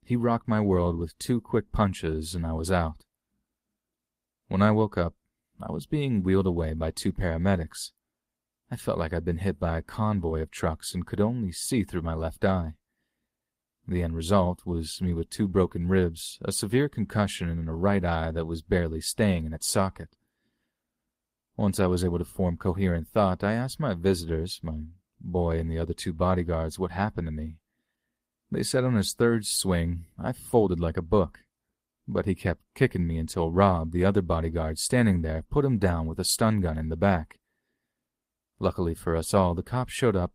He rocked my world with two quick punches, and I was out. When I woke up, I was being wheeled away by two paramedics. I felt like I'd been hit by a convoy of trucks and could only see through my left eye. The end result was me with two broken ribs, a severe concussion, and a right eye that was barely staying in its socket. Once I was able to form coherent thought, I asked my visitors, my boy and the other two bodyguards, what happened to me. They said on his third swing, I folded like a book, but he kept kicking me until Rob, the other bodyguard standing there, put him down with a stun gun in the back. Luckily for us all, the cop showed up